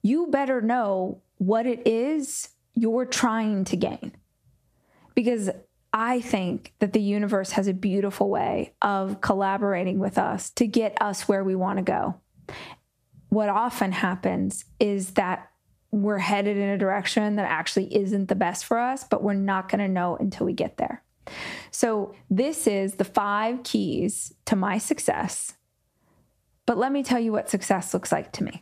you better know what it is you're trying to gain. Because I think that the universe has a beautiful way of collaborating with us to get us where we wanna go. What often happens is that we're headed in a direction that actually isn't the best for us, but we're not gonna know until we get there so this is the five keys to my success but let me tell you what success looks like to me